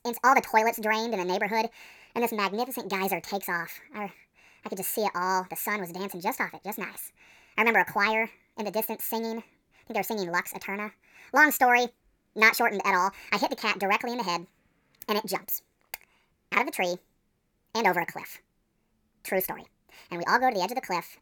ins- all the toilets drained in the neighborhood, and this magnificent geyser takes off. I, were, I could just see it all. The sun was dancing just off it, just nice. I remember a choir in the distance singing. I think they were singing Lux Eterna long story not shortened at all i hit the cat directly in the head and it jumps out of the tree and over a cliff true story and we all go to the edge of the cliff